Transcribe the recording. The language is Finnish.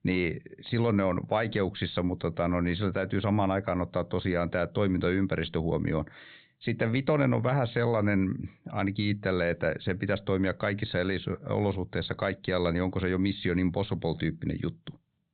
niin silloin ne on vaikeuksissa, mutta tota, no, niin sillä täytyy samaan aikaan ottaa tosiaan tämä toimintaympäristö huomioon. Sitten vitonen on vähän sellainen, ainakin itselle, että se pitäisi toimia kaikissa eli olosuhteissa kaikkialla, niin onko se jo mission impossible-tyyppinen juttu.